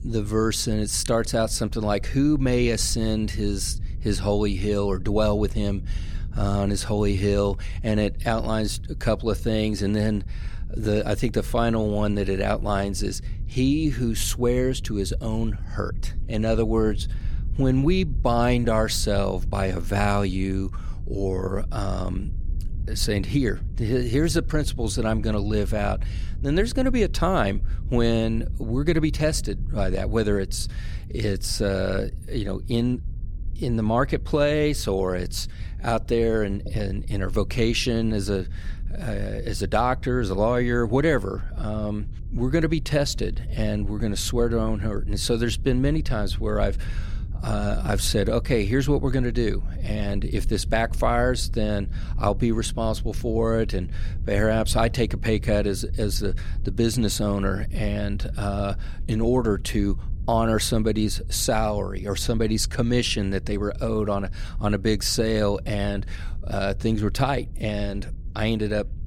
the verse and it starts out something like, Who may ascend his his holy hill or dwell with him on his holy hill? And it outlines a couple of things. And then the I think the final one that it outlines is he who swears to his own hurt. In other words, when we bind ourselves by a value or um Saying here, here's the principles that I'm going to live out. Then there's going to be a time when we're going to be tested by that, whether it's, it's, uh, you know, in in the marketplace or it's out there and in, in, in our vocation as a uh, as a doctor, as a lawyer, whatever. Um, we're going to be tested, and we're going to swear to our own hurt. And so, there's been many times where I've. Uh, I've said, okay, here's what we're going to do, and if this backfires, then I'll be responsible for it, and perhaps I take a pay cut as as a, the business owner, and uh, in order to honor somebody's salary or somebody's commission that they were owed on a on a big sale, and uh, things were tight, and I ended up,